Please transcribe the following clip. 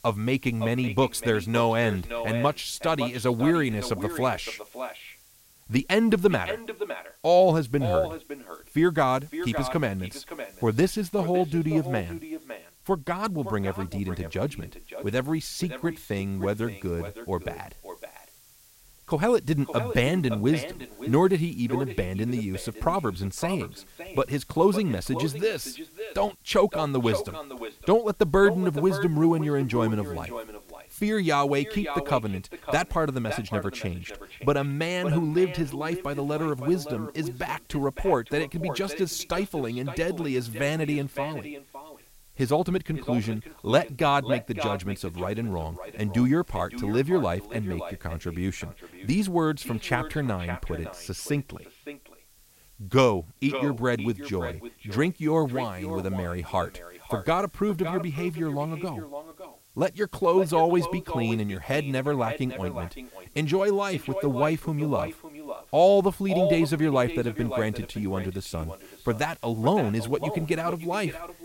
Of making many books there's no end, and much study is a weariness of the flesh. The end of the matter. All has been heard. Fear God, keep His commandments, for this is the whole duty of man. For God will bring every deed into judgment, with every secret thing, whether good or bad. Kohelet didn't abandon wisdom, nor did he even abandon the use of proverbs and sayings, but his closing message is this. Don't choke on the wisdom. Don't let the burden of wisdom ruin your enjoyment of life. Fear Yahweh, keep the covenant. That part of the message never changed. But a man who lived his life by the letter of wisdom is back to report that it can be just as stifling and deadly as vanity and folly. His ultimate conclusion, let God make the judgments of right and wrong, and do your part to live your life and make your contribution. These words from chapter 9 put it succinctly. Go, eat your bread with joy, drink your wine with a merry heart. For God approved of your behavior long ago. Let your clothes always be clean and your head never lacking ointment. Enjoy life with the wife whom you love, all the fleeting days of your life that have been granted to you under the sun, for that alone is what you can get out of life